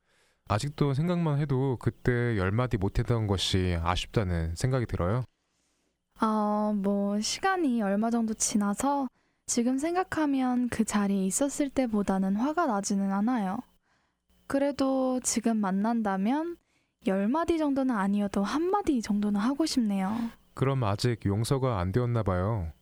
아직도 생각만 해도 그때 10마디 못했던 것이 아쉽다는 생각이 들어요? 아뭐 어, 시간이 얼마 정도 지나서 지금 생각하면 그 자리에 있었을 때보다는 화가 나지는 않아요 그래도 지금 만난다면 10마디 정도는 아니어도 한마디 정도는 하고 싶네요 그럼 아직 용서가 안 되었나 봐요